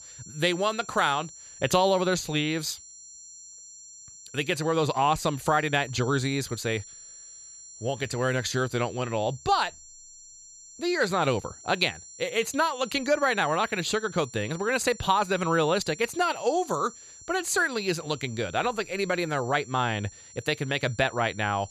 They won the crown. It's all over their sleeves. They get to wear those awesome Friday night jerseys, which they won't get to wear next year if they don't win at all. But the year is not over. Again, it's not looking good right now. We're not going to sugarcoat things. We're going to stay positive and realistic. It's not over, but it certainly isn't looking good. I don't think anybody in their right mind, if they could make a bet right now,